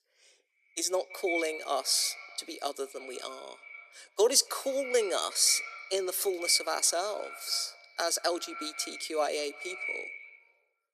is not calling us to be other than we are. God is calling us in the fullness of ourselves as l g b t q i a people,